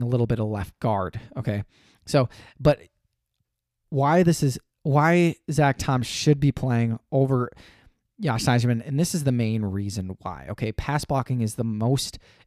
a little bit of left guard. Okay. So, but why this is why Zach Tom should be playing over Josh Neisman, and this is the main reason why. Okay. Pass blocking is the most